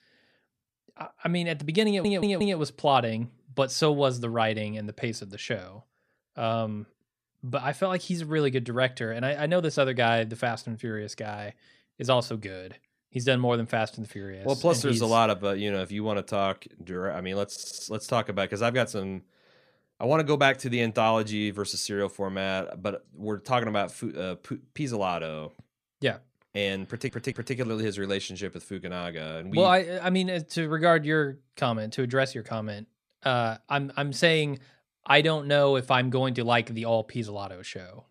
I mean, at the beginning it was plotting, but so was the writing and the pace of the show. Um, but I felt like he's a really good director. And I, I know this other guy, the Fast and the Furious guy, is also good, he's done more than Fast and the Furious. Well, plus, there's a lot of uh, you know, if you want to talk, I mean, let's let's talk about because I've got some, I want to go back to the anthology versus serial format, but we're talking about f- uh, P- Pizzolatto. yeah. And particularly his relationship with Fukunaga. And we, well, I, I, mean, to regard your comment, to address your comment, uh, I'm, I'm saying, I don't know if I'm going to like the all Pizzolatto show.